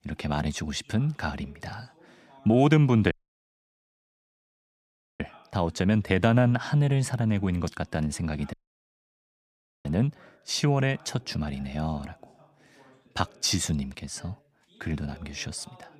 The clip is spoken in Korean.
이렇게 말해주고 싶은 가을입니다. 모든 분들 다 어쩌면 대단한 하늘을 살아내고 있는 것 같다는 생각이 드는 10월의 첫 주말이네요. 라고 박지수님께서 글도 남겨주셨습니다.